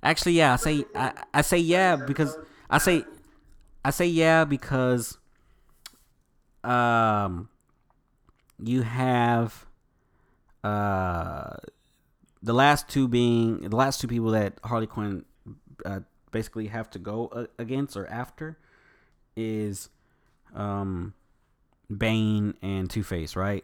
actually, yeah. I say I, I say yeah because I say I say yeah because um you have uh the last two being the last two people that Harley Quinn uh, basically have to go against or after is um Bane and Two Face,